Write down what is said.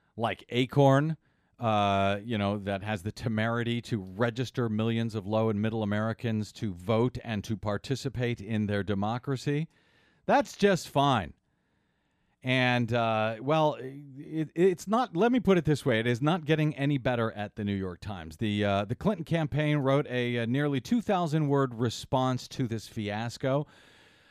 like Acorn, uh, you know, that has the temerity to register millions of low and middle Americans to vote and to participate in their democracy, that's just fine and, uh, well, it, it's not, let me put it this way, it is not getting any better at the new york times. the, uh, the clinton campaign wrote a, a nearly 2,000-word response to this fiasco